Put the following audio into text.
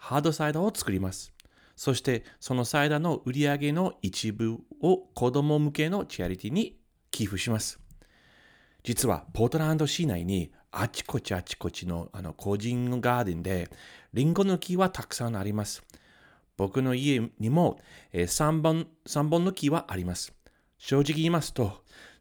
ハードサイダーを作ります。そして、そのサイダーの売り上げの一部を子供向けのチャリティに寄付します。実は、ポートランド市内に、あちこちあちこちの,あの個人のガーデンで、リンゴの木はたくさんあります。僕の家にも3本 ,3 本の木はあります。正直言いますと